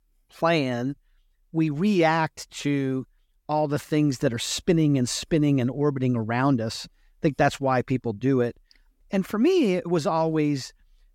plan. We react to. All the things that are spinning and spinning and orbiting around us. I think that's why people do it. And for me, it was always,